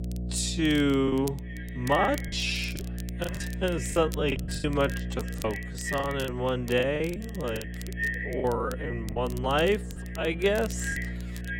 Too much? Is that like too much to focus on in one day, like, or in one life, I guess?